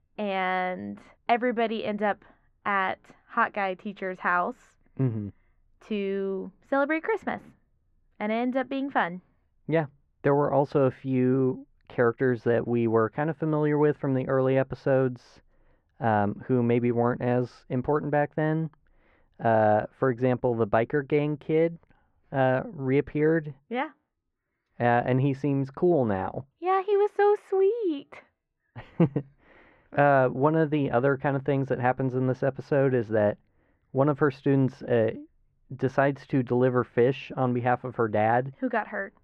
And everybody ends up at hot guy teacher's house mm-hmm. to celebrate Christmas and it end up being fun. Yeah. There were also a few characters that we were kind of familiar with from the early episodes um, who maybe weren't as important back then. Uh, for example, the biker gang kid uh, reappeared. Yeah. Uh, and he seems cool now. Yeah, he was so sweet. uh, one of the other kind of things that happens in this episode is that one of her students. Uh, Decides to deliver fish on behalf of her dad, who got hurt.